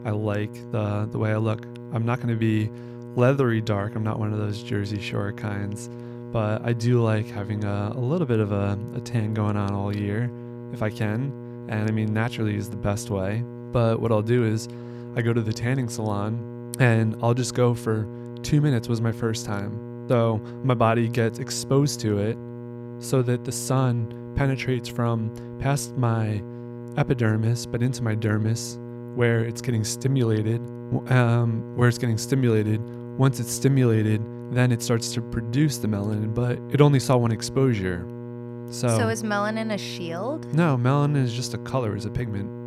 I like the the way I look. I'm not going to be leathery dark. I'm not one of those Jersey Shore kinds. But I do like having a, a little bit of a, a tan going on all year, if I can. And I mean, naturally is the best way. But what I'll do is, I go to the tanning salon, and I'll just go for two minutes. Was my first time, so my body gets exposed to it, so that the sun penetrates from past my Epidermis, but into my dermis, where it's getting stimulated. um Where it's getting stimulated. Once it's stimulated, then it starts to produce the melanin. But it only saw one exposure. So, so is melanin a shield? No, melanin is just a color, is a pigment,